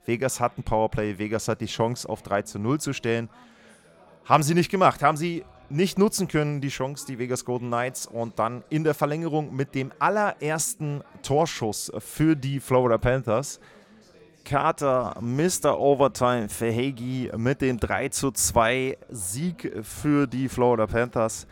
Vegas hat ein Powerplay, Vegas hat die Chance auf 3 zu 0 zu stellen. Haben sie nicht gemacht, haben sie nicht nutzen können die Chance, die Vegas Golden Knights. Und dann in der Verlängerung mit dem allerersten Torschuss für die Florida Panthers. Carter, Mr. Overtime für Hage mit dem 3 zu 2 Sieg für die Florida Panthers.